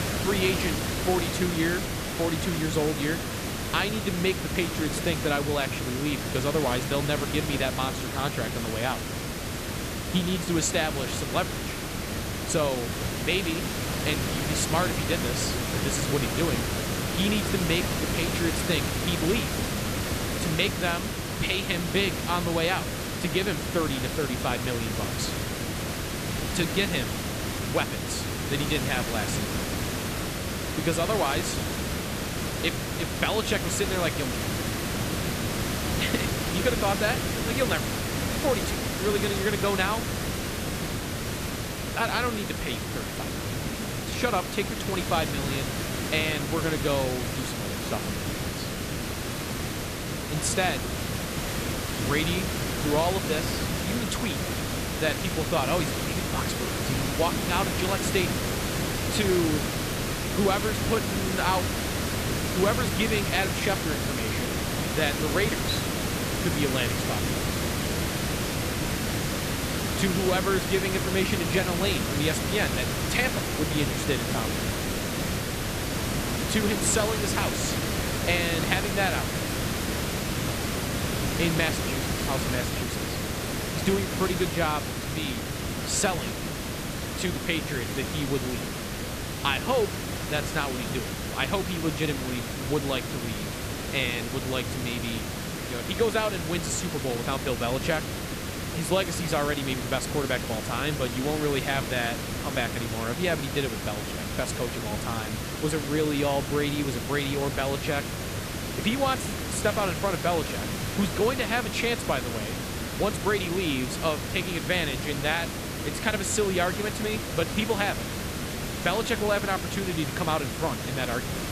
free agent 42 year, 42 years old year, I need to make the Patriots think that I will actually leave because otherwise they'll never give me that monster contract on the way out. He needs to establish some leverage. So maybe, and he'd be smart if he did this, if this is what he's doing, he needs to make the Patriots think he'd leave to make them pay him big on the way out to give him 30 to 35 million bucks. To get him weapons that he didn't have last season. Because otherwise, if if Belichick was sitting there, like, you'll never leave here. he could have thought that. Like, you'll never leave here. You're 42. You're really gonna you're gonna go now? I, I don't need to pay you 35 million. You, you, shut up, take your 25 million, and we're gonna go do some other stuff on the defense. Instead, Brady, through all of this, even the tweet. That people thought, oh, he's leaving Foxborough? Is he walking out of Gillette Stadium? To whoever's putting out, whoever's giving Adam Schefter information that the Raiders could be a landing spot for Brady. To whoever's giving information to Jenna Lane from ESPN that Tampa would be interested in Tom Brady. To him selling his house and having that out there in Massachusetts, his house in Massachusetts he's doing a pretty good job to me selling to the patriots that he would leave i hope that's not what he's doing though i hope he legitimately would like to leave and would like to maybe you know if he goes out and wins a super bowl without bill belichick his legacy's already maybe the best quarterback of all time but you won't really have that comeback anymore of yeah but he did it with belichick best coach of all time was it really all brady was it brady or belichick if he wants to step out in front of belichick who's going to have a chance by the way once Brady leaves, of taking advantage in that, it's kind of a silly argument to me. But people have it. Belichick will have an opportunity to come out in front in that argument,